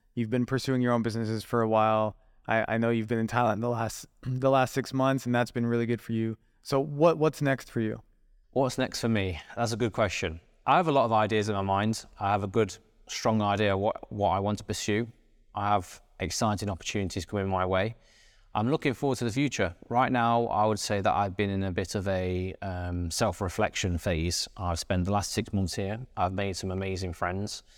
you've been pursuing your own businesses for a while. I, I know you've been in Thailand the last the last six months, and that's been really good for you. So, what what's next for you? What's next for me? That's a good question. I have a lot of ideas in my mind. I have a good, strong idea of what what I want to pursue. I have. Exciting opportunities coming my way. I'm looking forward to the future. Right now, I would say that I've been in a bit of a um, self-reflection phase. I've spent the last six months here. I've made some amazing friends.